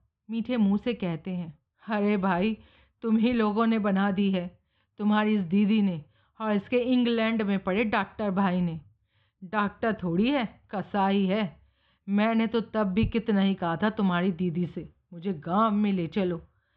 मीठे मुंह से कहते हैं अरे भाई तुम ही लोगों ने बना दी है तुम्हारी इस दीदी ने और इसके इंग्लैंड में पड़े डॉक्टर भाई ने डॉक्टर थोड़ी है कसा ही है मैंने तो तब भी कितना ही कहा था तुम्हारी दीदी से मुझे गाँव ले चलो